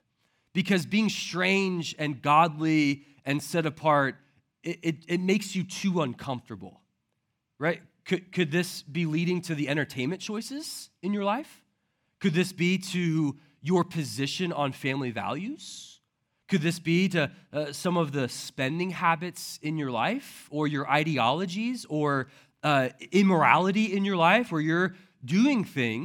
because being strange and godly and set apart, it, it, it makes you too uncomfortable, right? Could, could this be leading to the entertainment choices in your life? Could this be to your position on family values? Could this be to uh, some of the spending habits in your life or your ideologies or uh, immorality in your life where you're doing